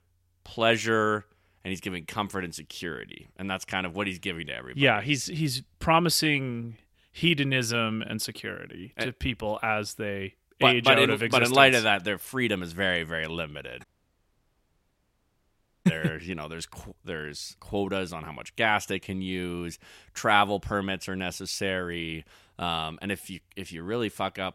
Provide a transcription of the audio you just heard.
pleasure. And he's giving comfort and security, and that's kind of what he's giving to everybody. Yeah, he's he's promising hedonism and security to and, people as they but, age but out in, of existence. But in light of that, their freedom is very very limited. There's you know there's qu- there's quotas on how much gas they can use. Travel permits are necessary. Um, and if you if you really fuck